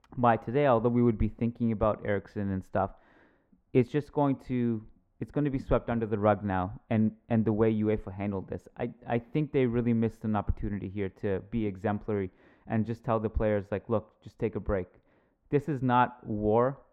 By today, although we would be thinking about Ericsson and stuff, it's just going to it's going to be swept under the rug now. And and the way UEFA handled this, I I think they really missed an opportunity here to be exemplary and just tell the players like, look, just take a break. This is not war.